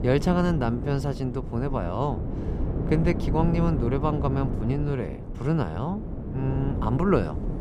열창하는 남편 사진도 보내봐요. 근데 기광님은 노래방 가면 본인 노래 부르나요? 음안 불러요.